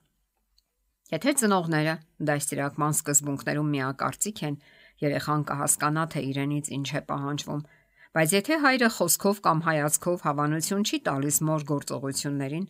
Եթե ցնողները դասի ակման սկզբունքերուն միակարծիկ են, Երեխան կհասկանա, թե իրենից ինչ է պահանջվում, բայց եթե հայրը խոսքով կամ հայացքով հավանություն չի տալիս մոր գործողություններին,